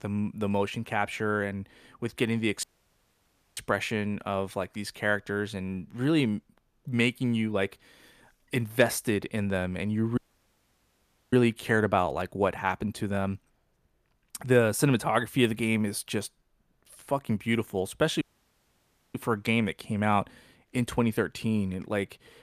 the the motion capture and with getting the expression of like these characters and really making you like invested in them and you really cared about like what happened to them. The cinematography of the game is just fucking beautiful, especially for a game that came out. In